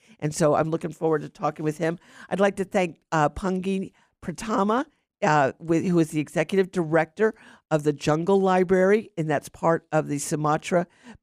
And so I'm looking forward to talking with him. I'd like to thank uh, Pangi Pratama, uh, who is the executive director of the Jungle Library, and that's part of the Sumatra